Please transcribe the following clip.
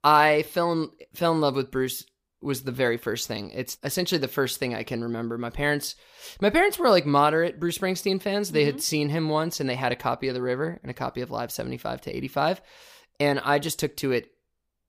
I fell in, fell in love with Bruce was the very first thing. It's essentially the first thing I can remember. My parents My parents were like moderate Bruce Springsteen fans. They mm-hmm. had seen him once and they had a copy of The River and a copy of Live 75 to 85. And I just took to it